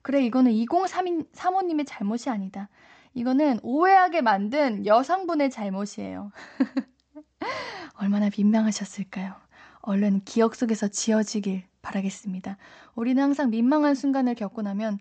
그래, 이거는 203인 사모님의 잘못이 아니다. 이거는 오해하게 만든 여성분의 잘못이에요. 얼마나 민망하셨을까요 얼른 기억 속에서 지워지길 바라겠습니다 우리는 항상 민망한 순간을 겪고 나면